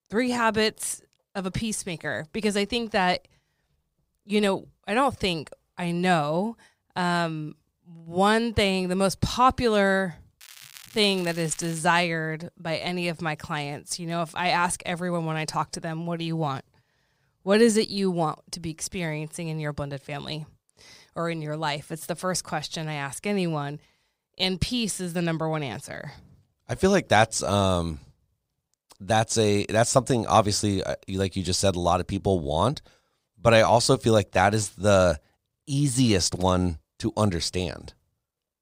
three habits. Of a peacemaker, because I think that, you know, I don't think I know um, one thing, the most popular thing that is desired by any of my clients. You know, if I ask everyone when I talk to them, what do you want? What is it you want to be experiencing in your blended family or in your life? It's the first question I ask anyone. And peace is the number one answer. I feel like that's. Um that's a that's something obviously like you just said a lot of people want but i also feel like that is the easiest one to understand